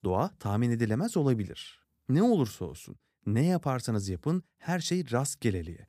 doğa tahmin edilemez olabilir. Ne olursa olsun, ne yaparsanız yapın her şey rastgeleliğe,